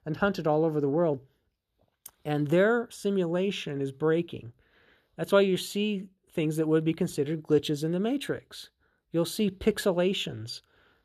and hunted all over the world, and their simulation is breaking. That's why you see things that would be considered glitches in the Matrix. You'll see pixelations,